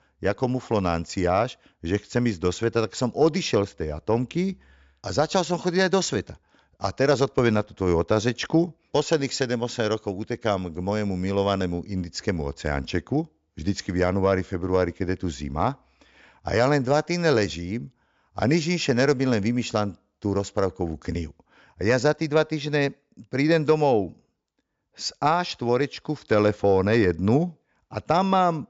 ako muflo že chcem ísť do sveta, tak som odišiel z tej atomky a začal som chodiť aj do sveta. A teraz odpoviem na tú tvoju otázečku. Posledných 7-8 rokov utekám k mojemu milovanému indickému oceánčeku, vždycky v januári, februári, keď je tu zima. A ja len dva týne ležím a nič nerobil len vymýšľam tú rozprávkovú knihu. A ja za tí dva týždne prídem domov s A4 v telefóne jednu a tam mám